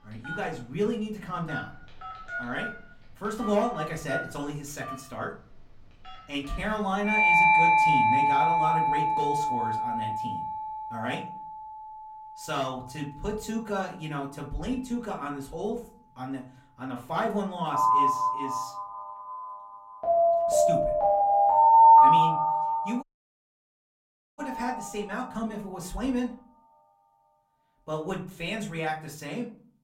All right, you guys really need to calm down. All right, first of all, like I said, it's only his second start, and Carolina is a good team. They got a lot of great goal scorers on that team. All right. So to put Tuka you know to blame Tuka on this whole on the on the five-1 loss is is stupid. I mean, you would have had the same outcome if it was Swayman, but would fans react the same?